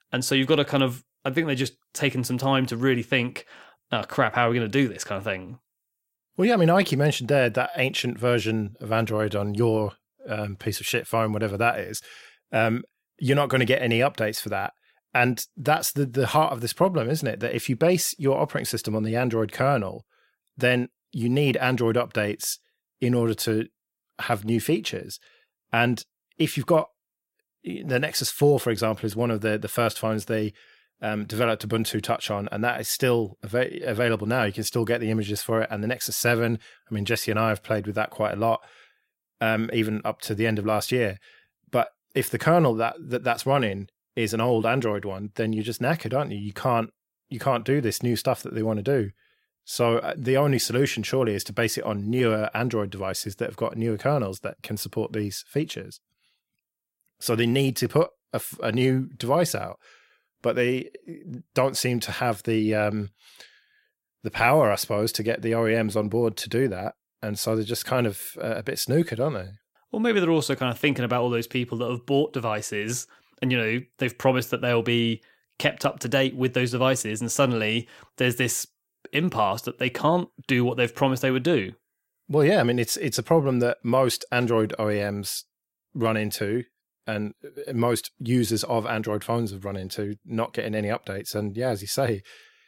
and so you've got to kind of I think they're just taking some time to really think, oh crap, how are we gonna do this kind of thing? Well yeah, I mean Ike mentioned there that ancient version of Android on your um, piece of shit phone, whatever that is, um, you're not gonna get any updates for that. And that's the the heart of this problem, isn't it? That if you base your operating system on the Android kernel, then you need Android updates in order to have new features. And if you've got the Nexus 4, for example, is one of the the first phones they um, developed Ubuntu, touch on, and that is still av- available now. You can still get the images for it, and the Nexus Seven. I mean, Jesse and I have played with that quite a lot, um, even up to the end of last year. But if the kernel that, that that's running is an old Android one, then you're just knackered, aren't you? You can't you can't do this new stuff that they want to do. So uh, the only solution, surely, is to base it on newer Android devices that have got newer kernels that can support these features. So they need to put a, f- a new device out. But they don't seem to have the um, the power, I suppose, to get the OEMs on board to do that, and so they're just kind of uh, a bit snookered, do not they? Well, maybe they're also kind of thinking about all those people that have bought devices, and you know they've promised that they'll be kept up to date with those devices, and suddenly there's this impasse that they can't do what they've promised they would do. Well, yeah, I mean it's it's a problem that most Android OEMs run into. And most users of Android phones have run into not getting any updates. And yeah, as you say,